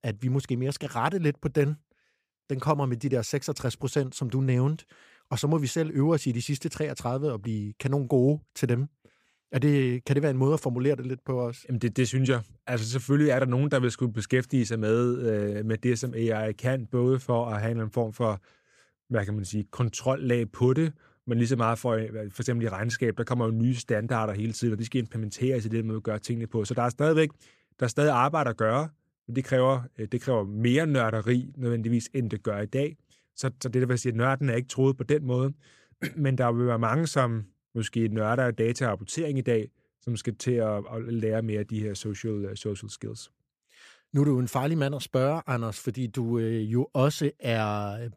at vi måske mere skal rette lidt på den. Den kommer med de der 66%, som du nævnte. Og så må vi selv øve os i de sidste 33 og blive kanon gode til dem. Er det, kan det være en måde at formulere det lidt på os? Jamen det, det, synes jeg. Altså selvfølgelig er der nogen, der vil skulle beskæftige sig med, øh, med det, som AI kan, både for at have en eller anden form for, hvad kan man sige, kontrollag på det, men lige så meget for, for eksempel i regnskab, der kommer jo nye standarder hele tiden, og de skal implementeres i det, man vil gøre tingene på. Så der er stadigvæk der er stadig arbejde at gøre, men det kræver, det kræver mere nørderi nødvendigvis, end det gør i dag. Så, så, det der vil sige, at nørden er ikke troet på den måde, men der vil være mange, som, Måske nørder der data rapportering i dag, som skal til at, at lære mere af de her social uh, social skills. Nu er du en farlig mand at spørge, Anders, fordi du øh, jo også er